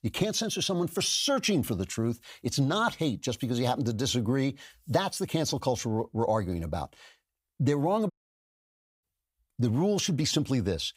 You can't censor someone for searching for the truth. It's not hate just because you happen to disagree. That's the cancel culture we're arguing about. They're wrong about The rule should be simply this.